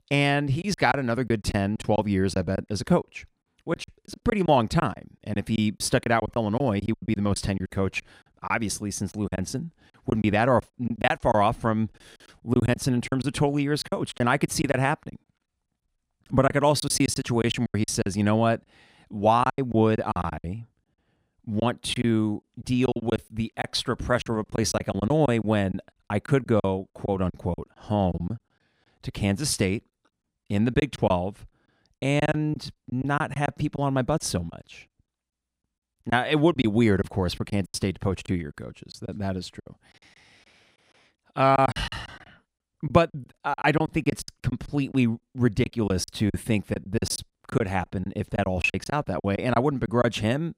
And he's got another good 10, 12 years, I bet, as a coach, which is a pretty long time. And if he stuck it out with Illinois, he would be the most tenured coach, obviously, since Lou Henson wouldn't be that or that far off from Lou Henson in terms of total years coached and I could see that happening. But I could also see a situation where he says, "You know what? Why would I want to deal with the extra pressure of a place like Illinois when I could go quote unquote home to Kansas State in the Big 12 and not have people on my butt so much?" Now it would be weird, of course, for Kansas State to poach two-year coaches that That is true. Uh, but I don't think it's completely ridiculous to think that this could happen if that all shakes out that way, and I wouldn't begrudge him